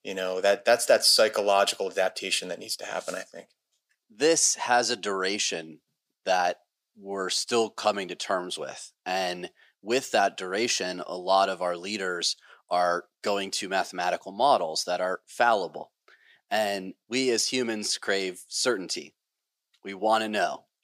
you know, that that's that psychological adaptation that needs to happen, I think. This has a duration that we're still coming to terms with. And with that duration, a lot of our leaders are going to mathematical models that are fallible. And we as humans crave certainty. We wanna know.